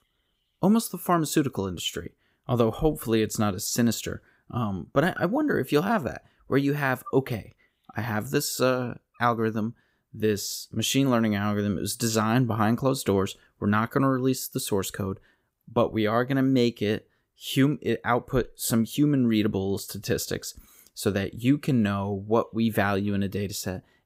almost the pharmaceutical industry, although hopefully it's not as sinister. Um, but I, I wonder if you'll have that, where you have, okay, I have this uh, algorithm, this machine learning algorithm. It was designed behind closed doors. We're not going to release the source code, but we are going to make it, hum- it output some human readable statistics so that you can know what we value in a data set.